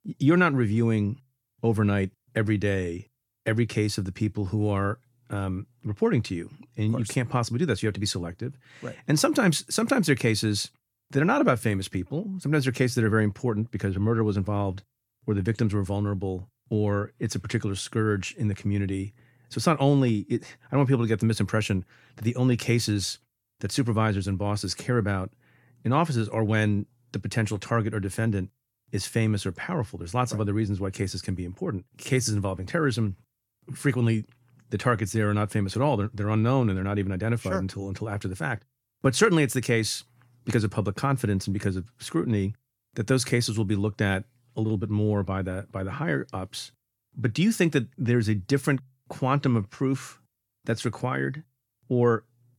you're not reviewing overnight every day every case of the people who are um, reporting to you. And you can't possibly do that. So you have to be selective. Right. And sometimes, sometimes there are cases that are not about famous people. Sometimes there are cases that are very important because a murder was involved or the victims were vulnerable or it's a particular scourge in the community. So it's not only it, I don't want people to get the misimpression that the only cases that supervisors and bosses care about in offices are when the potential target or defendant is famous or powerful. There's lots right. of other reasons why cases can be important. Cases involving terrorism, frequently the targets there are not famous at all. They're, they're unknown and they're not even identified sure. until until after the fact. But certainly it's the case because of public confidence and because of scrutiny that those cases will be looked at a little bit more by the by the higher-ups. But do you think that there's a different Quantum of proof that's required, or